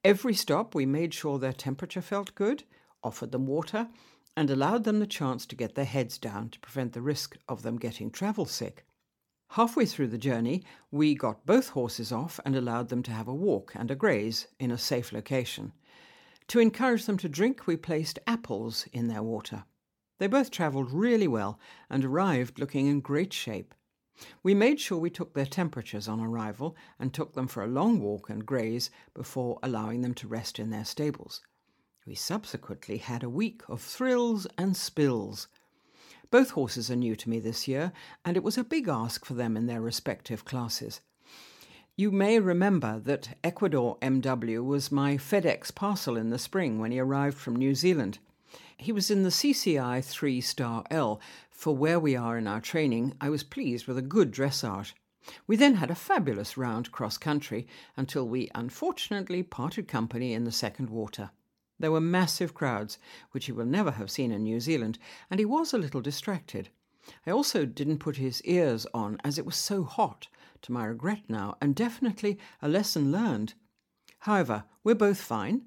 Every stop, we made sure their temperature felt good, offered them water, and allowed them the chance to get their heads down to prevent the risk of them getting travel sick. Halfway through the journey, we got both horses off and allowed them to have a walk and a graze in a safe location. To encourage them to drink, we placed apples in their water. They both travelled really well and arrived looking in great shape. We made sure we took their temperatures on arrival and took them for a long walk and graze before allowing them to rest in their stables. We subsequently had a week of thrills and spills. Both horses are new to me this year, and it was a big ask for them in their respective classes. You may remember that Ecuador MW was my FedEx parcel in the spring when he arrived from New Zealand. He was in the CCI 3 Star L, for where we are in our training, I was pleased with a good dress art. We then had a fabulous round cross country until we unfortunately parted company in the second water. There were massive crowds, which he will never have seen in New Zealand, and he was a little distracted. I also didn't put his ears on as it was so hot to my regret now and definitely a lesson learned however we're both fine